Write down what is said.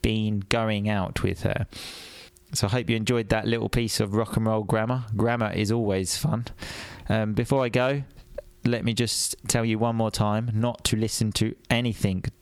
been going out with her? So I hope you enjoyed that little piece of rock and roll grammar. Grammar is always fun. Um, before I go, let me just tell you one more time not to listen to anything